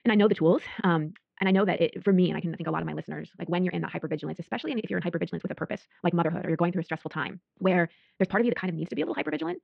and I know the tools. Um, and I know that it, for me, and I can think a lot of my listeners, like when you're in that hypervigilance, especially in, if you're in hypervigilance with a purpose like motherhood or you're going through a stressful time where. There's part of you that kind of needs to be a little hyper vigilant.